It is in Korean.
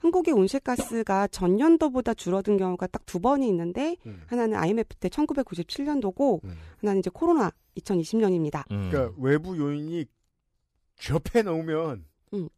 온실가스가 전년도보다 줄어든 경우가 딱두 번이 있는데 음. 하나는 IMF 때 1997년도고 음. 하나는 이제 코로나 2020년입니다. 음. 그러니까 외부 요인이 기업해 놓으면,